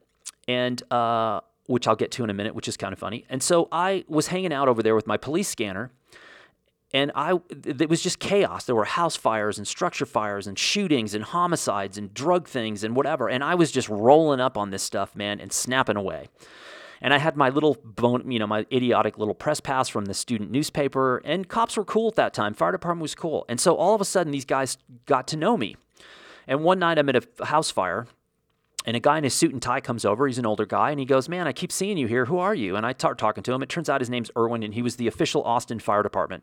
and uh, which I'll get to in a minute, which is kind of funny. And so I was hanging out over there with my police scanner, and I. It was just chaos. There were house fires and structure fires and shootings and homicides and drug things and whatever. And I was just rolling up on this stuff, man, and snapping away. And I had my little bone, you know, my idiotic little press pass from the student newspaper. And cops were cool at that time. Fire department was cool. And so all of a sudden these guys got to know me. And one night I'm at a house fire. And a guy in a suit and tie comes over, he's an older guy, and he goes, Man, I keep seeing you here. Who are you? And I start talking to him. It turns out his name's Irwin, and he was the official Austin Fire Department